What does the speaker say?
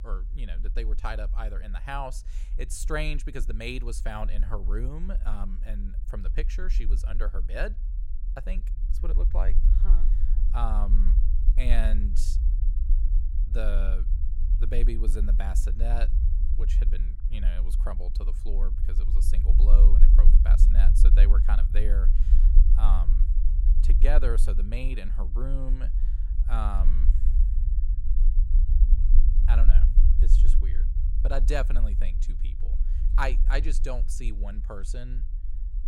or you know that they were tied up either in the house. It's strange because the maid was found in her room, um, and from the picture, she was under her bed. I think is what it looked like. Huh. Um, and the the baby was in the bassinet, which had been you know it was crumbled to the floor because it was a single blow and it broke the bassinet. So they were kind of there um, together. So the maid in her room. Um I don't know. It's just weird. But I definitely think two people. I, I just don't see one person